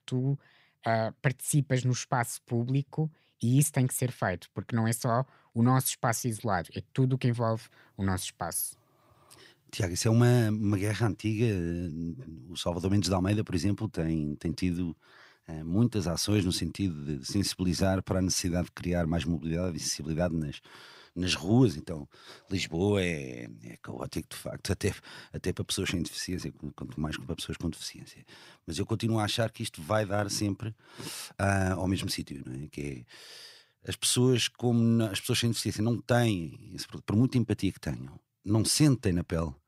tu uh, participas no espaço público e isso tem que ser feito, porque não é só o nosso espaço isolado, é tudo o que envolve o nosso espaço. Tiago, isso é uma, uma guerra antiga. O Salvador Mendes da Almeida, por exemplo, tem, tem tido muitas ações no sentido de sensibilizar para a necessidade de criar mais mobilidade e sensibilidade nas, nas ruas. Então, Lisboa é, é caótico de facto, até, até para pessoas sem deficiência, quanto mais que para pessoas com deficiência. Mas eu continuo a achar que isto vai dar sempre ah, ao mesmo sítio. É? As, as pessoas sem deficiência não têm, por muita empatia que tenham, não sentem na pele